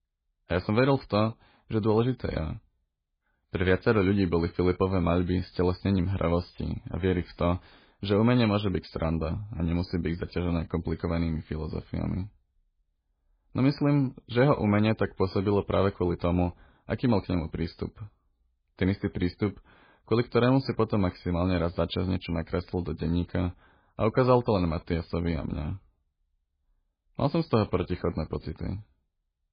A ja som veril v to, že dôležité je. Pre viacero ľudí boli Filipové maľby s telesnením hravosti a viery v to, že umenie môže byť sranda a nemusí byť zaťažené komplikovanými filozofiami. No myslím, že jeho umenie tak pôsobilo práve kvôli tomu, aký mal k nemu prístup. Ten istý prístup, kvôli ktorému si potom maximálne raz za niečo nakreslil do denníka a ukázal to len Matiasovi a mňa. Mal som z toho protichodné pocity.